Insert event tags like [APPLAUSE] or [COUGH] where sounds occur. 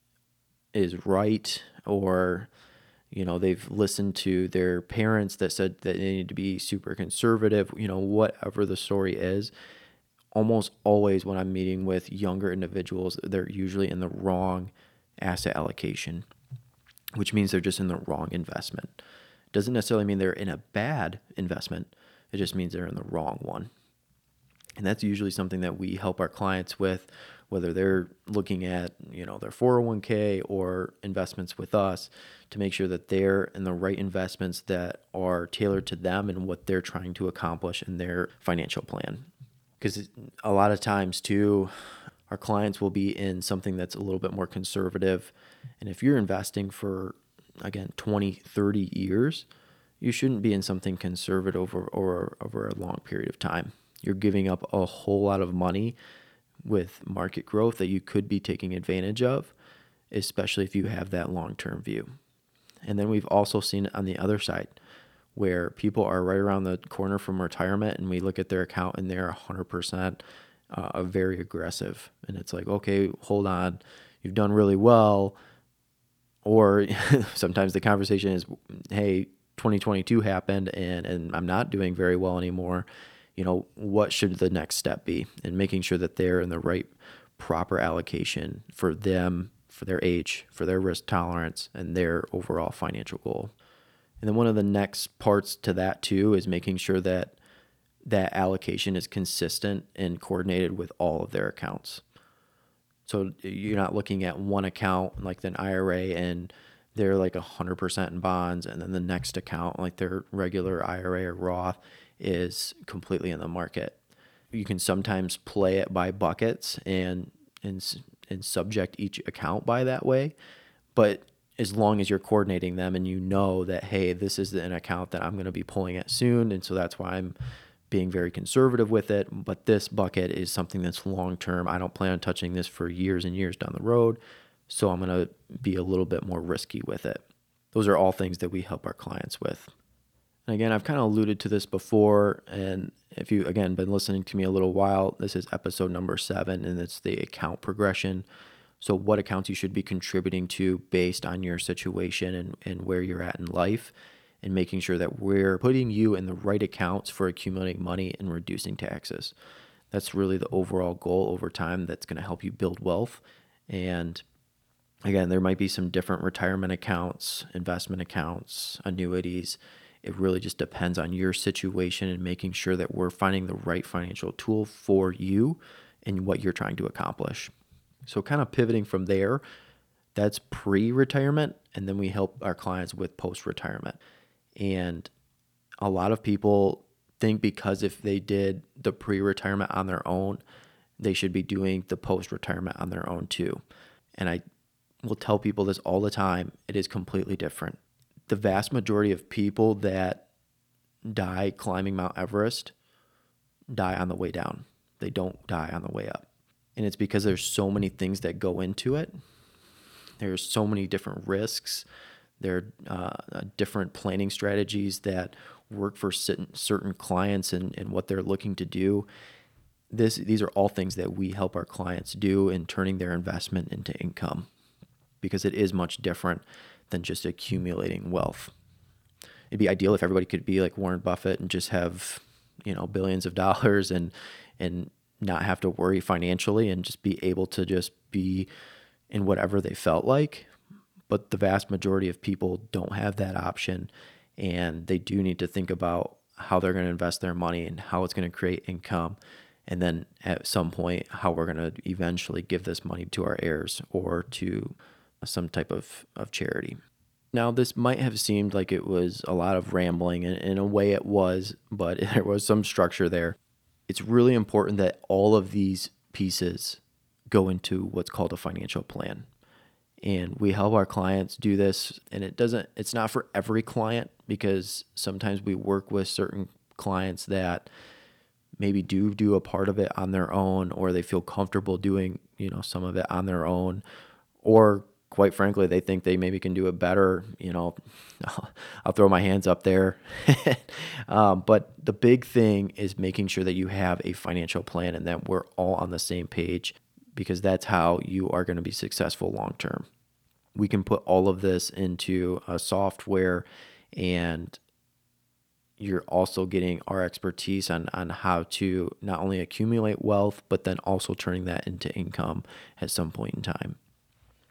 is right or you know they've listened to their parents that said that they need to be super conservative you know whatever the story is almost always when i'm meeting with younger individuals they're usually in the wrong asset allocation which means they're just in the wrong investment doesn't necessarily mean they're in a bad investment it just means they're in the wrong one and that's usually something that we help our clients with, whether they're looking at, you know, their 401k or investments with us to make sure that they're in the right investments that are tailored to them and what they're trying to accomplish in their financial plan. Because a lot of times, too, our clients will be in something that's a little bit more conservative. And if you're investing for, again, 20, 30 years, you shouldn't be in something conservative or over a long period of time. You're giving up a whole lot of money with market growth that you could be taking advantage of, especially if you have that long term view. And then we've also seen on the other side where people are right around the corner from retirement and we look at their account and they're 100% uh, very aggressive. And it's like, okay, hold on, you've done really well. Or [LAUGHS] sometimes the conversation is, hey, 2022 happened and, and I'm not doing very well anymore. You know, what should the next step be? And making sure that they're in the right proper allocation for them, for their age, for their risk tolerance, and their overall financial goal. And then one of the next parts to that, too, is making sure that that allocation is consistent and coordinated with all of their accounts. So you're not looking at one account, like an IRA, and they're like 100% in bonds, and then the next account, like their regular IRA or Roth is completely in the market. You can sometimes play it by buckets and, and and subject each account by that way, but as long as you're coordinating them and you know that hey, this is an account that I'm going to be pulling at soon and so that's why I'm being very conservative with it, but this bucket is something that's long term. I don't plan on touching this for years and years down the road, so I'm going to be a little bit more risky with it. Those are all things that we help our clients with. And again, I've kind of alluded to this before. And if you again been listening to me a little while, this is episode number seven, and it's the account progression. So what accounts you should be contributing to based on your situation and, and where you're at in life, and making sure that we're putting you in the right accounts for accumulating money and reducing taxes. That's really the overall goal over time that's going to help you build wealth. And again, there might be some different retirement accounts, investment accounts, annuities. It really just depends on your situation and making sure that we're finding the right financial tool for you and what you're trying to accomplish. So, kind of pivoting from there, that's pre retirement. And then we help our clients with post retirement. And a lot of people think because if they did the pre retirement on their own, they should be doing the post retirement on their own too. And I will tell people this all the time it is completely different. The vast majority of people that die climbing Mount Everest die on the way down. They don't die on the way up, and it's because there's so many things that go into it. There's so many different risks. There are uh, different planning strategies that work for certain clients and and what they're looking to do. This these are all things that we help our clients do in turning their investment into income, because it is much different than just accumulating wealth. It'd be ideal if everybody could be like Warren Buffett and just have, you know, billions of dollars and and not have to worry financially and just be able to just be in whatever they felt like. But the vast majority of people don't have that option and they do need to think about how they're going to invest their money and how it's going to create income and then at some point how we're going to eventually give this money to our heirs or to some type of, of charity. Now this might have seemed like it was a lot of rambling and in, in a way it was, but there was some structure there. It's really important that all of these pieces go into what's called a financial plan. And we help our clients do this and it doesn't it's not for every client because sometimes we work with certain clients that maybe do do a part of it on their own or they feel comfortable doing, you know, some of it on their own or Quite frankly, they think they maybe can do it better. You know, I'll throw my hands up there. [LAUGHS] um, but the big thing is making sure that you have a financial plan and that we're all on the same page because that's how you are going to be successful long term. We can put all of this into a software, and you're also getting our expertise on, on how to not only accumulate wealth, but then also turning that into income at some point in time.